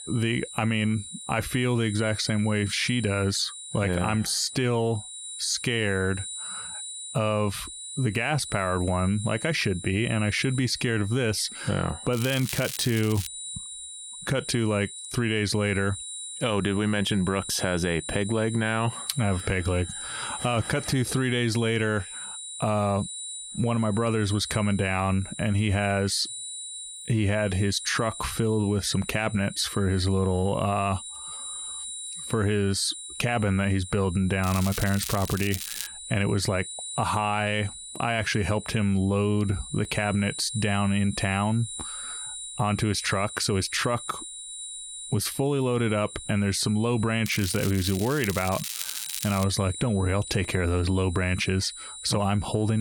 the i mean i feel the exact same way she does like yeah. i'm still scared of the gas powered one like i should be and i should be scared of this yeah. but then cut to cut to like three days later oh did we mention brooks has a peg leg now i have a peg leg uh, cut to three days later uh, one of my brothers was coming down and he has he had his truck filled with some cabinets for his little uh, for his cabin that he's building down on my parents property and it was like a high i actually helped him load the cabinets down in town onto his truck so his truck was fully loaded up, and there's some low branches that he was worried about, and I was like, "Don't worry, I'll take care of those low branches." So I'm